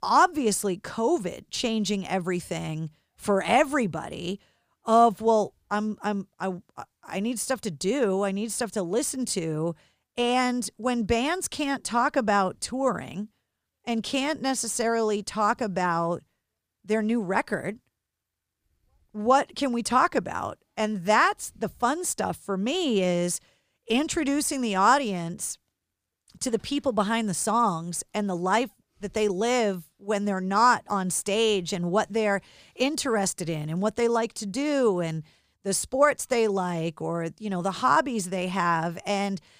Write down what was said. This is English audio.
obviously covid changing everything for everybody of well I'm, I'm, I, I need stuff to do i need stuff to listen to and when bands can't talk about touring and can't necessarily talk about their new record what can we talk about and that's the fun stuff for me is introducing the audience to the people behind the songs and the life that they live when they're not on stage and what they're interested in and what they like to do and the sports they like or you know the hobbies they have and